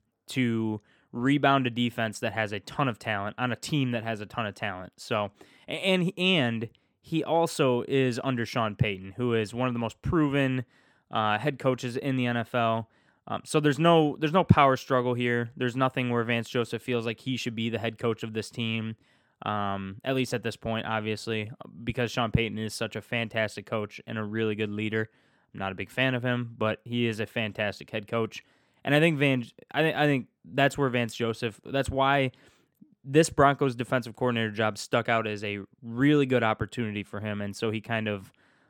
to rebound a defense that has a ton of talent on a team that has a ton of talent. So, and and he also is under Sean Payton, who is one of the most proven uh, head coaches in the NFL. Um, so there's no there's no power struggle here. There's nothing where Vance Joseph feels like he should be the head coach of this team, um, at least at this point. Obviously, because Sean Payton is such a fantastic coach and a really good leader. I'm not a big fan of him, but he is a fantastic head coach. And I think Van, I think I think that's where Vance Joseph. That's why this Broncos defensive coordinator job stuck out as a really good opportunity for him. And so he kind of